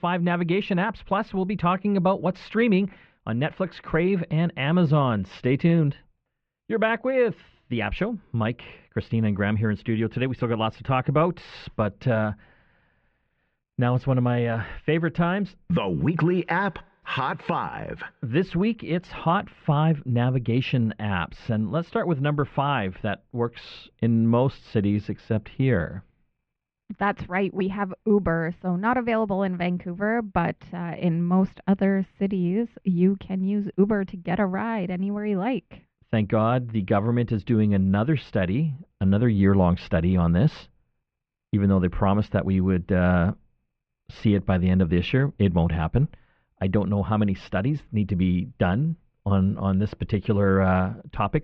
navigation apps plus. we'll be talking about what's streaming on netflix, crave, and amazon. stay tuned. you're back with the app show. mike, christina, and graham here in studio today. we still got lots to talk about, but uh, now, it's one of my uh, favorite times. The weekly app, Hot Five. This week, it's Hot Five Navigation Apps. And let's start with number five that works in most cities except here. That's right. We have Uber. So, not available in Vancouver, but uh, in most other cities, you can use Uber to get a ride anywhere you like. Thank God the government is doing another study, another year long study on this, even though they promised that we would. Uh, see it by the end of this year it won't happen i don't know how many studies need to be done on on this particular uh,